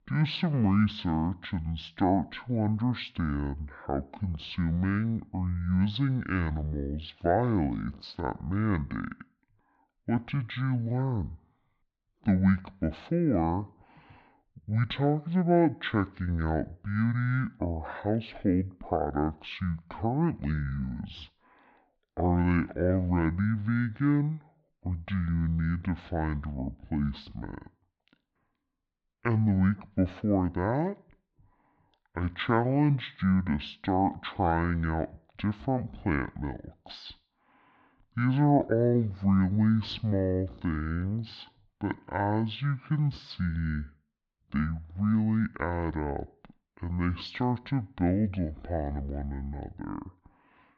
do some research, and start to understand how consuming or using animals violates that mandate. What did you learn? The week before, we talked about checking out beauty or household products you currently use. Are they already vegan or do you need to find a replacement? And the week before that, I challenged you to start trying out different plant milks. These are all really small things, but as you can see, they really add up and they start to build upon one another.